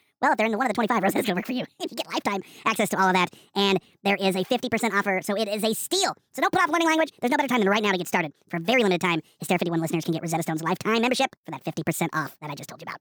well if they're in the one of the 25 rosetta going to work for you if you get lifetime access to all of that and there is a 50% offer so it is a steal so don't put off learning language there's no better time than right now to get started for a very limited time Stair 51 listeners can get Rosetta Stone's lifetime membership for that 50% off that I just told you about.